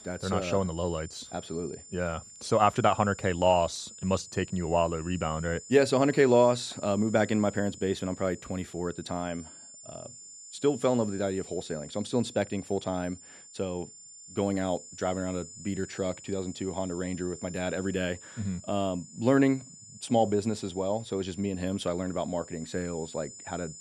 that's, they're not uh, showing the low lights absolutely yeah so after that 100k loss it must have taken you a while to rebound right yeah so 100k loss uh moved back into my parents' basement i'm probably 24 at the time uh still fell in love with the idea of wholesaling so i'm still inspecting full time so going out driving around a beater truck 2002 honda ranger with my dad every day mm-hmm. um learning small business as well so it's just me and him so i learned about marketing sales like how to